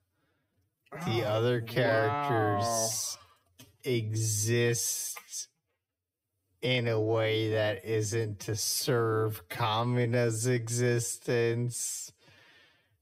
the oh, other characters wow. exist in a way that isn't to serve Kamina's existence.